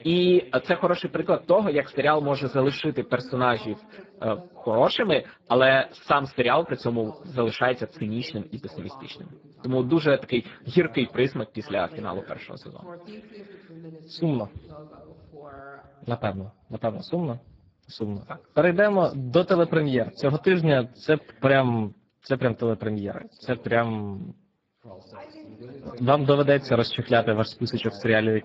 І це хороший приклад того, як серіал може залишити персонажів uh, хорошими, але сам серіал при цьому залишається цинічним і песимістичним. Тому дуже такий гіркий присмак після фіналу першого сезону. Сумно. Напевно, напевно, сумно. Сумно. Так. Перейдемо до телепрем'єр. Цього тижня це прям це прям телепрем'єри. Це прям вам доведеться розчахляти ваш списочок серіалів,